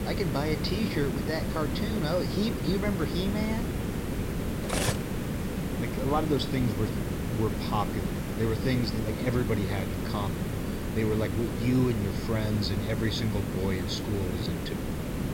i can buy a t-shirt with that cartoon oh he do you remember he-man like a lot of those things were were popular they were things that like everybody had in common they were like what you and your friends and every single boy in school was into